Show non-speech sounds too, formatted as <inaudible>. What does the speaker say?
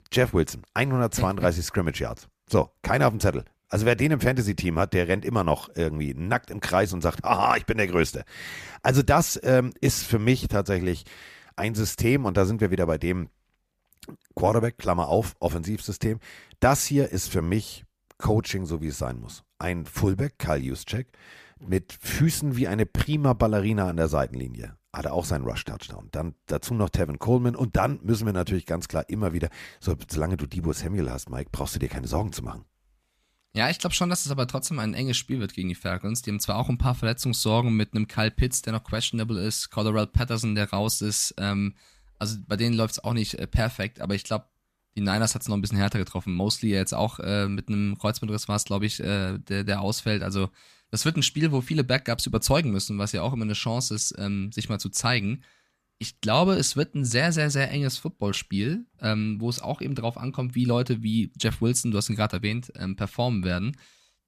Jeff Wilson, 132 <laughs> Scrimmage Yards. So, keiner auf dem Zettel. Also, wer den im Fantasy-Team hat, der rennt immer noch irgendwie nackt im Kreis und sagt, aha, ich bin der Größte. Also, das ähm, ist für mich tatsächlich ein System. Und da sind wir wieder bei dem Quarterback, Klammer auf, Offensivsystem. Das hier ist für mich Coaching, so wie es sein muss. Ein Fullback, Kyle Ustek, mit Füßen wie eine prima Ballerina an der Seitenlinie. Hat er auch seinen rush touchdown Dann dazu noch Tevin Coleman und dann müssen wir natürlich ganz klar immer wieder so, solange du Debo Samuel hast, Mike, brauchst du dir keine Sorgen zu machen. Ja, ich glaube schon, dass es aber trotzdem ein enges Spiel wird gegen die Falcons. Die haben zwar auch ein paar Verletzungssorgen mit einem Kyle Pitts, der noch questionable ist, Colorado Patterson, der raus ist. Also bei denen läuft es auch nicht perfekt, aber ich glaube, die Niners hat es noch ein bisschen härter getroffen. Mostly jetzt auch mit einem Kreuzbandriss war glaube ich, der, der ausfällt. Also das wird ein Spiel, wo viele Backups überzeugen müssen, was ja auch immer eine Chance ist, ähm, sich mal zu zeigen. Ich glaube, es wird ein sehr, sehr, sehr enges Footballspiel, ähm, wo es auch eben darauf ankommt, wie Leute wie Jeff Wilson, du hast ihn gerade erwähnt, ähm, performen werden.